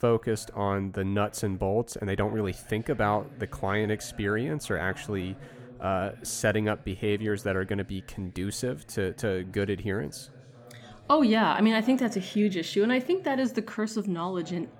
on the nuts and bolts and they don't really think about the client experience or actually uh, setting up behaviors that are going to be conducive to, to good adherence? Oh, yeah. I mean, I think that's a huge issue. And I think that is the curse of knowledge in